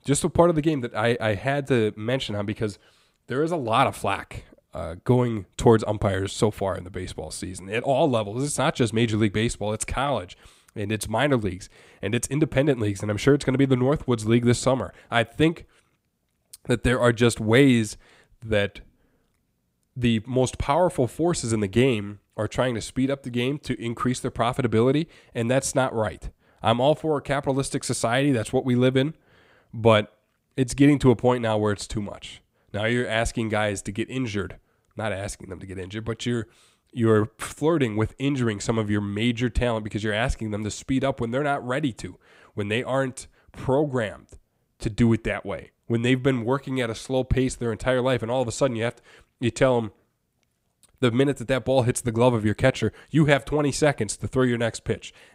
just a part of the game that I I had to mention on because there is a lot of flack uh, going towards umpires so far in the baseball season at all levels it's not just major league baseball it's college and it's minor leagues and it's independent leagues and I'm sure it's going to be the Northwoods League this summer I think that there are just ways that the most powerful forces in the game are trying to speed up the game to increase their profitability and that's not right I'm all for a capitalistic society that's what we live in but it's getting to a point now where it's too much now you're asking guys to get injured not asking them to get injured but you're you're flirting with injuring some of your major talent because you're asking them to speed up when they're not ready to when they aren't programmed to do it that way when they've been working at a slow pace their entire life and all of a sudden you have to, you tell them the minute that that ball hits the glove of your catcher you have 20 seconds to throw your next pitch